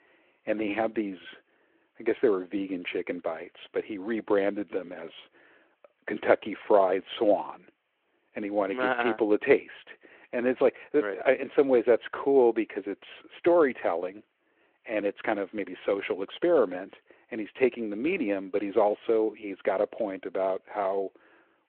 and they had these I guess they were vegan chicken bites, but he rebranded them as Kentucky Fried Swan, and he wanted to ah. give people a taste and it's like right. in some ways that's cool because it's storytelling and it's kind of maybe social experiment, and he's taking the medium, but he's also he's got a point about how.